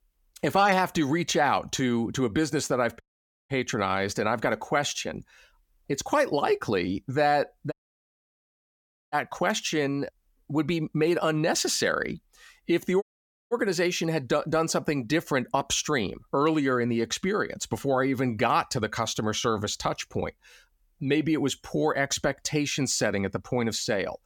if I have to reach out to, to a business that I've patronized and I've got a question. It's quite likely that that question would be made unnecessary if the organization had do- done something different upstream, earlier in the experience, before I even got to the customer service touch point. Maybe it was poor expectation setting at the point of sale.